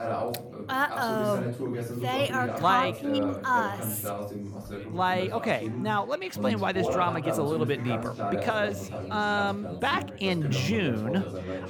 uh-oh they are copying like, us like okay now let me explain why this drama gets a little bit deeper because um back in june